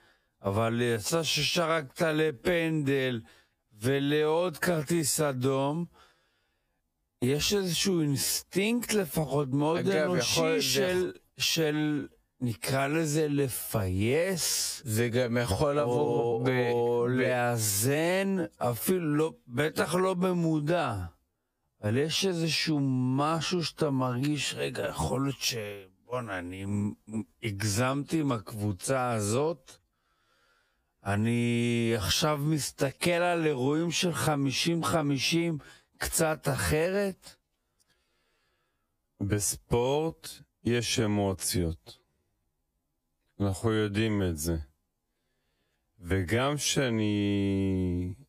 אבל יצא ששרקת לפנדל ולעוד כרטיס אדום, יש איזשהו אינסטינקט לפחות מאוד אגב, אנושי יכול של, לך... של, נקרא לזה לפייס, זה גם יכול או, או, ב... או ב... לאזן, אפילו, לא, בטח לא במודע, אבל יש איזשהו משהו שאתה מרגיש, רגע, יכול להיות שבואנה, אני הגזמתי עם הקבוצה הזאת? אני עכשיו מסתכל על אירועים של 50-50 קצת אחרת? בספורט יש אמוציות, אנחנו יודעים את זה. וגם כשאני